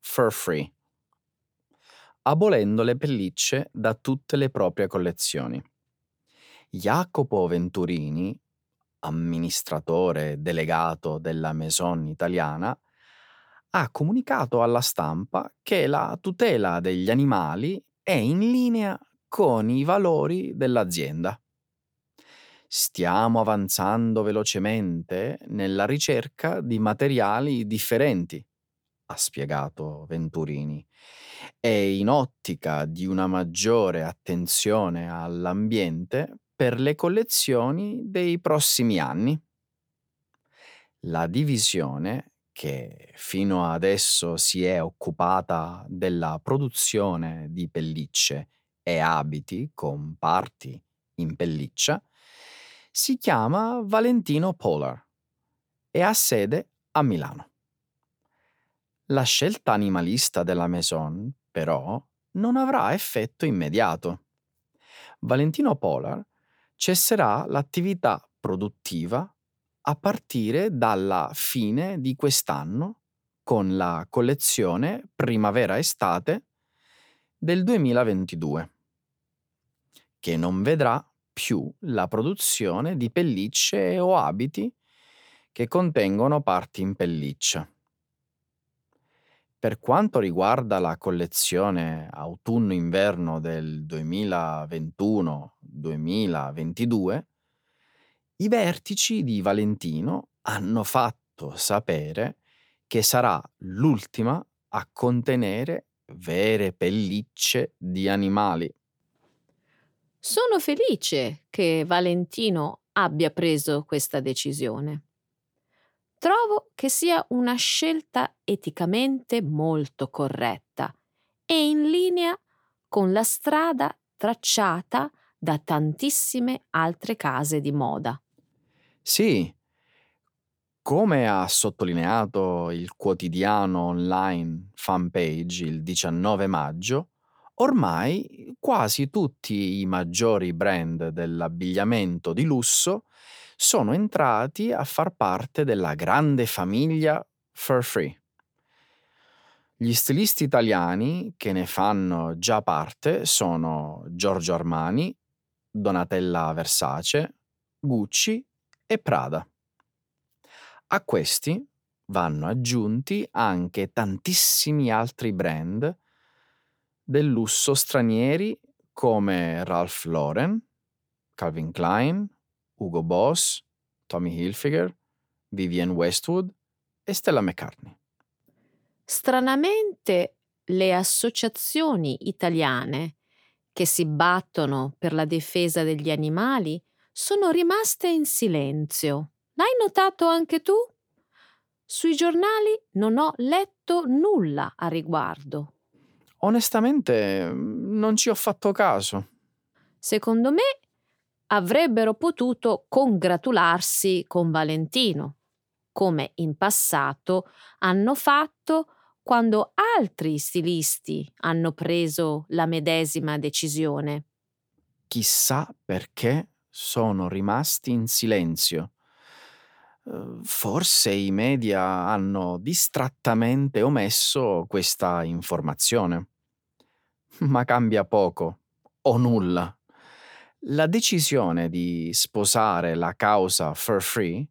for free abolendo le pellicce da tutte le proprie collezioni. Jacopo Venturini, amministratore delegato della maison italiana, ha comunicato alla stampa che la tutela degli animali è in linea con i valori dell'azienda. Stiamo avanzando velocemente nella ricerca di materiali differenti, ha spiegato Venturini. E in ottica di una maggiore attenzione all'ambiente per le collezioni dei prossimi anni. La divisione che fino ad adesso si è occupata della produzione di pellicce e abiti con parti in pelliccia, si chiama Valentino Polar e ha sede a Milano. La scelta animalista della Maison però non avrà effetto immediato. Valentino Polar cesserà l'attività produttiva. A partire dalla fine di quest'anno con la collezione primavera-estate del 2022, che non vedrà più la produzione di pellicce o abiti che contengono parti in pelliccia. Per quanto riguarda la collezione autunno-inverno del 2021-2022, i vertici di Valentino hanno fatto sapere che sarà l'ultima a contenere vere pellicce di animali. Sono felice che Valentino abbia preso questa decisione. Trovo che sia una scelta eticamente molto corretta e in linea con la strada tracciata da tantissime altre case di moda. Sì. Come ha sottolineato il quotidiano online Fanpage il 19 maggio, ormai quasi tutti i maggiori brand dell'abbigliamento di lusso sono entrati a far parte della grande famiglia Fur Free. Gli stilisti italiani che ne fanno già parte sono Giorgio Armani, Donatella Versace, Gucci e Prada. A questi vanno aggiunti anche tantissimi altri brand del lusso stranieri, come Ralph Lauren, Calvin Klein, Hugo Boss, Tommy Hilfiger, Vivienne Westwood e Stella McCartney. Stranamente, le associazioni italiane che si battono per la difesa degli animali. Sono rimaste in silenzio. L'hai notato anche tu? Sui giornali non ho letto nulla a riguardo. Onestamente, non ci ho fatto caso. Secondo me, avrebbero potuto congratularsi con Valentino, come in passato hanno fatto quando altri stilisti hanno preso la medesima decisione. Chissà perché sono rimasti in silenzio. Forse i media hanno distrattamente omesso questa informazione. Ma cambia poco o nulla. La decisione di sposare la causa for free